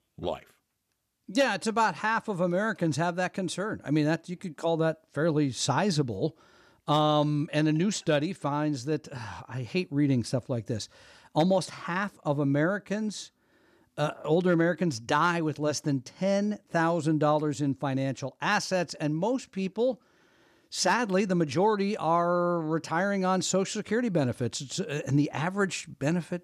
life yeah it's about half of americans have that concern i mean that you could call that fairly sizable um, and a new study finds that uh, I hate reading stuff like this. Almost half of Americans, uh, older Americans, die with less than ten thousand dollars in financial assets, and most people, sadly, the majority, are retiring on Social Security benefits. It's, uh, and the average benefit